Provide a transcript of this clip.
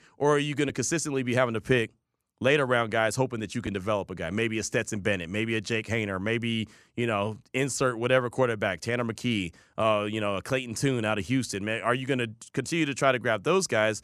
or are you going to consistently be having to pick? later round guys hoping that you can develop a guy, maybe a Stetson Bennett, maybe a Jake Hayner, maybe, you know, insert whatever quarterback, Tanner McKee, uh, you know, a Clayton Toon out of Houston. Man, are you going to continue to try to grab those guys,